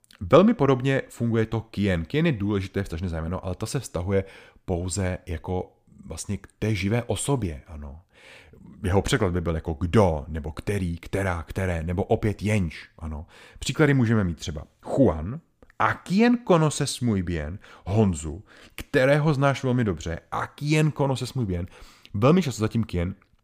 velmi podobně funguje to kien. Kien je důležité vtažné zájmeno, ale ta se vztahuje pouze jako vlastně k té živé osobě. Ano. Jeho překlad by byl jako kdo, nebo který, která, které, nebo opět jenž. Ano. Příklady můžeme mít třeba Juan, a kien konoses můj bien, Honzu, kterého znáš velmi dobře, a kien konoses můj bien, velmi často zatím kien,